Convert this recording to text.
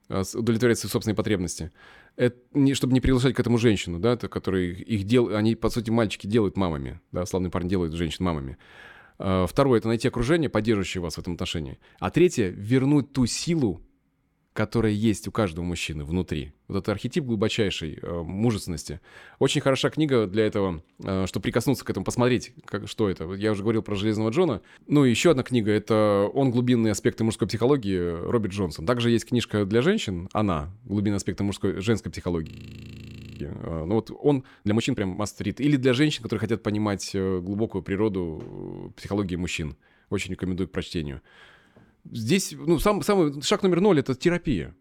удовлетворять свои собственные потребности, это не, чтобы не приглашать к этому женщину, да, которые, они, по сути, мальчики делают мамами, да, славный парень делает женщин мамами. Второе, это найти окружение, поддерживающее вас в этом отношении. А третье, вернуть ту силу, Которая есть у каждого мужчины внутри. Вот это архетип глубочайшей э, мужественности. Очень хороша книга для этого, э, чтобы прикоснуться к этому, посмотреть, как, что это. Вот я уже говорил про железного Джона. Ну и еще одна книга: это Он глубинные аспекты мужской психологии Роберт Джонсон. Также есть книжка для женщин она Глубинные аспекты мужской женской психологии. Э, Но ну, вот он для мужчин прям мастерит. Или для женщин, которые хотят понимать глубокую природу психологии мужчин. Очень рекомендую к прочтению. Здесь, ну, сам, самый шаг номер ноль это терапия.